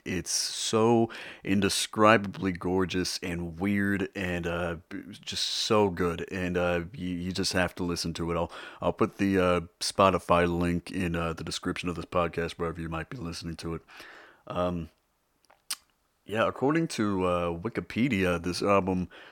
it's so indescribably gorgeous and weird and uh just so good and uh, you, you just have to listen to it i'll i'll put the uh, spotify link in uh, the description of this podcast wherever you might be listening to it um yeah, according to uh, Wikipedia, this album